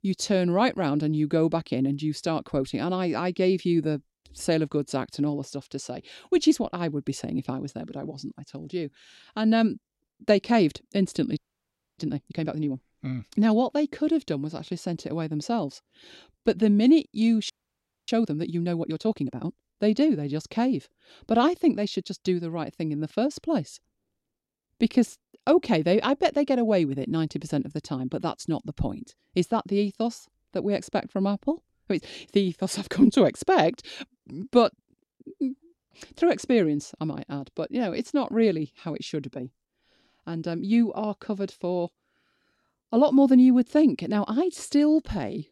You turn right round and you go back in and you start quoting. And I, I gave you the Sale of Goods Act and all the stuff to say, which is what I would be saying if I was there, but I wasn't. I told you. And um, they caved instantly, didn't they? You came back with a new one. Mm. Now, what they could have done was actually sent it away themselves. But the minute you show them that you know what you're talking about, they do. They just cave. But I think they should just do the right thing in the first place. Because okay, they I bet they get away with it ninety percent of the time, but that's not the point. Is that the ethos that we expect from Apple? It's the ethos I've come to expect, but through experience, I might add. But you know, it's not really how it should be. And um, you are covered for a lot more than you would think. Now, I'd still pay